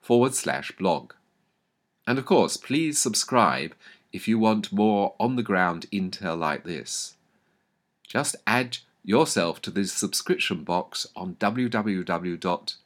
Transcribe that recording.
Forward slash blog. And of course, please subscribe if you want more on the ground intel like this. Just add yourself to the subscription box on